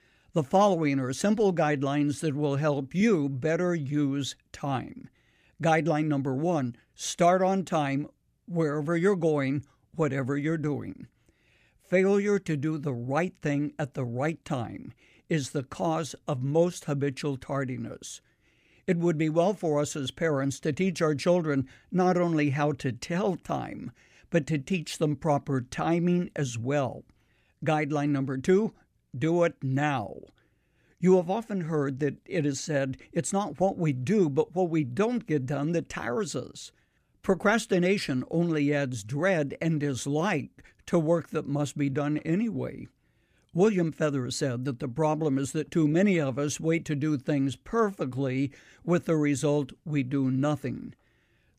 The following are simple guidelines that will help you better use time. Guideline number one start on time wherever you're going, whatever you're doing. Failure to do the right thing at the right time is the cause of most habitual tardiness. It would be well for us as parents to teach our children not only how to tell time, but to teach them proper timing as well. Guideline number two do it now you have often heard that it is said it's not what we do but what we don't get done that tires us procrastination only adds dread and dislike to work that must be done anyway william feather said that the problem is that too many of us wait to do things perfectly with the result we do nothing